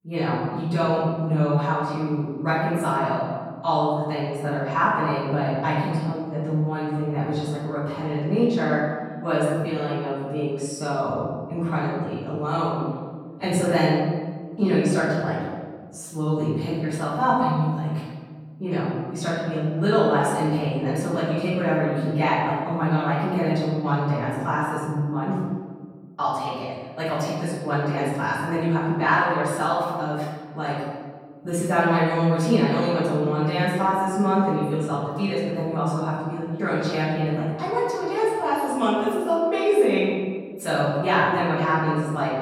you know, you don't know how to reconcile all of the things that are happening. But I can tell you that the one thing that was just like a repetitive nature was the feeling of being so incredibly alone. And so then, you know, you start to like slowly pick yourself up and you like, you know, you start to be a little less in pain. And so, like, you take whatever you can get, like, oh my God, I can get into one dance class this month. I'll take it. Like, I'll take this one dance class. And then you have to battle yourself, of like, this is out of my normal routine. I only went to one dance class this month, and you feel self defeatist. But then you also have to be like your own champion of like, I went to a dance class this month. This is amazing. So, yeah. And then what happens is like,